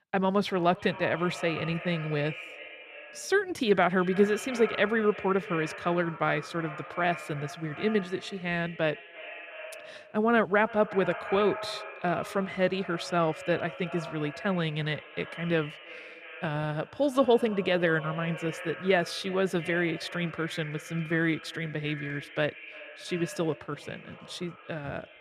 i'm almost reluctant to ever say anything with certainty about her because it seems like every report of her is colored by sort of the press and this weird image that she had but i want to wrap up with a quote uh, from Hetty herself that I think is really telling and it it kind of uh, pulls the whole thing together and reminds us that yes, she was a very extreme person with some very extreme behaviors, but she was still a person. and she